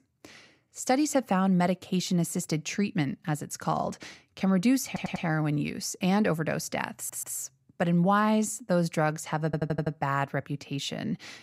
Studies have found medication-assisted treatment, as it's called, can reduce heroin use and overdose deaths. But in Wise, those drugs have a bad reputation